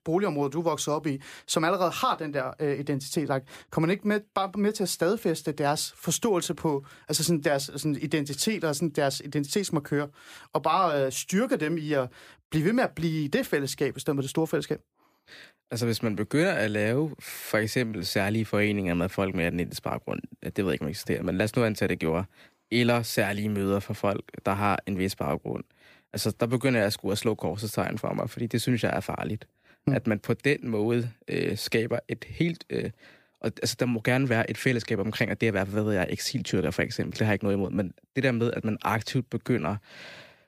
boligområde, du voksede op i, som allerede har den der uh, identitet, kommer man ikke med, bare med til at stedfeste deres forståelse på, altså sådan deres sådan identitet og sådan deres identitetsmarkør, og bare uh, styrke dem i at blive ved med at blive i det fællesskab, i stedet for det store fællesskab? Altså, hvis man begynder at lave for eksempel særlige foreninger med folk med den indes baggrund, det ved jeg ikke, om det eksisterer, men lad os nu antage, det gjorde, eller særlige møder for folk, der har en vis baggrund, altså, der begynder jeg at skulle at slå korsetegn for mig, fordi det synes jeg er farligt. Ja. At man på den måde øh, skaber et helt... Øh, og, altså, der må gerne være et fællesskab omkring, at det at være, hvad ved jeg, eksiltyrker for eksempel, det har jeg ikke noget imod, men det der med, at man aktivt begynder